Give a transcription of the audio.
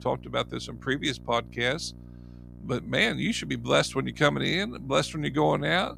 talked about this in previous podcasts, but man, you should be blessed when you're coming in, blessed when you're going out.